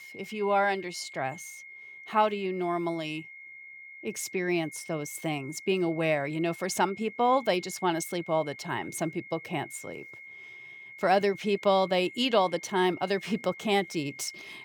if you are under stress how do you normally experience those things being aware you know for some people they just want to sleep all the time some people can't sleep for other people they eat all the time other people can't eat